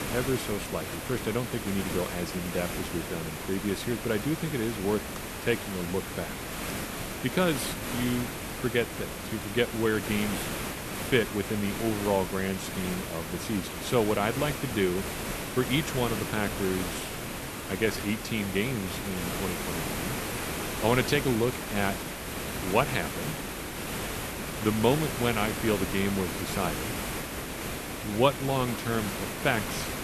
ever so slightly. First, I don't think we need to go as in-depth as we've done in previous years, but I do think it is worth taking a look back. Because you forget things. You forget where games fit within the overall grand scheme of the season. So what I'd like to do for each one of the Packers I guess 18 games in 2021, I want to take a look at what happened. The moment when I feel the game was decided, what long term effects